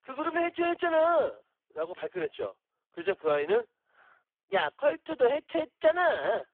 그 그룹 해체했잖아." 라고 발끈했죠. 그러자 그 아이는 "야, 컬투도 해체했잖아."